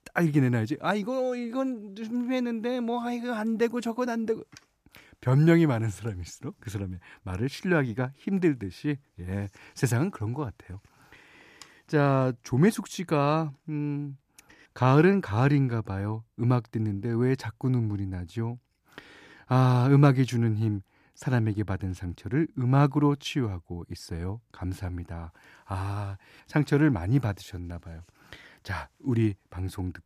내놔야지 아 이거 이건 준비했는데 뭐아 이거 안 되고 저건 안 되고 변명이 많은 사람일수록 그사람이 말을 신뢰하기가 힘들듯이 예, 세상은 그런 것 같아요 자 조매숙 씨가 음 가을은 가을인가 봐요 음악 듣는데 왜 자꾸 눈물이 나죠 아 음악이 주는 힘 사람에게 받은 상처를 음악으로 치유하고 있어요. 감사합니다. 아, 상처를 많이 받으셨나 봐요. 자, 우리 방송